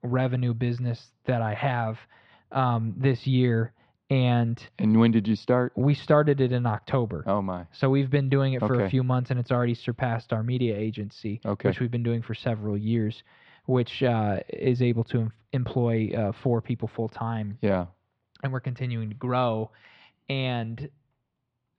revenue business that I have um, this year. And, and when did you start? We started it in October. Oh, my. So we've been doing it okay. for a few months and it's already surpassed our media agency, okay. which we've been doing for several years, which uh, is able to employ uh, four people full time. Yeah. And we're continuing to grow. And